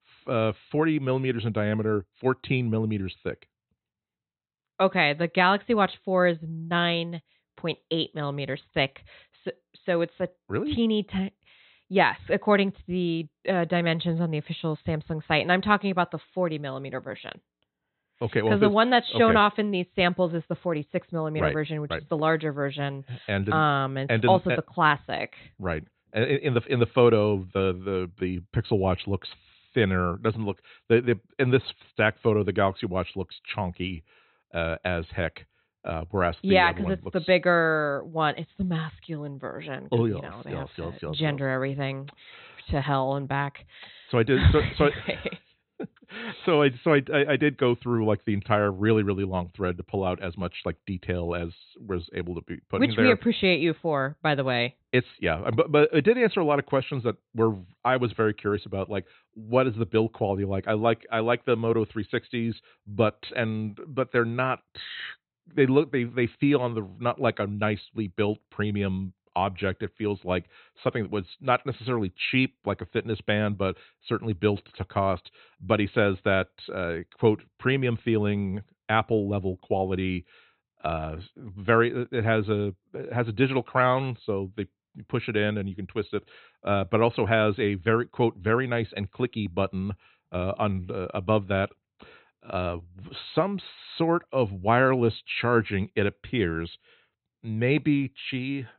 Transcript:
uh, 40 millimeters in diameter 14 millimeters thick okay the galaxy watch 4 is 9.8 millimeters thick so, so it's a really? teeny tiny yes according to the uh, dimensions on the official samsung site and i'm talking about the 40 millimeter version Okay. Because well, the one that's shown okay. off in these samples is the forty-six millimeter right, version, which right. is the larger version, and, in, um, and it's and in, also and, the classic. Right. In the in the photo, the the, the Pixel Watch looks thinner. Doesn't look the, the in this stack photo, the Galaxy Watch looks chunky uh, as heck. Uh, whereas the yeah, because it's looks... the bigger one, it's the masculine version. Oh, Gender everything to hell and back. So I did. So, so I. so i so i i did go through like the entire really really long thread to pull out as much like detail as was able to be put which we there. appreciate you for by the way it's yeah but, but it did answer a lot of questions that were i was very curious about like what is the build quality like i like i like the moto 360s but and but they're not they look they they feel on the not like a nicely built premium object it feels like something that was not necessarily cheap like a fitness band but certainly built to cost but he says that uh, quote premium feeling apple level quality uh very it has a it has a digital crown so they push it in and you can twist it uh, but also has a very quote very nice and clicky button uh on uh, above that uh some sort of wireless charging it appears maybe she